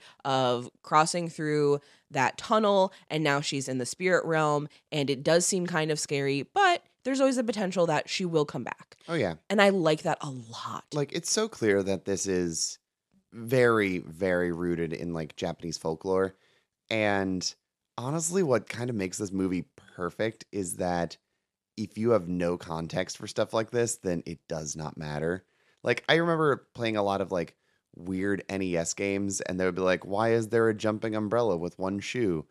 of crossing through that tunnel and now she's in the spirit realm and it does seem kind of scary but there's always the potential that she will come back oh yeah and i like that a lot like it's so clear that this is very very rooted in like japanese folklore and honestly what kind of makes this movie perfect is that if you have no context for stuff like this, then it does not matter. Like, I remember playing a lot of like weird NES games, and they would be like, Why is there a jumping umbrella with one shoe?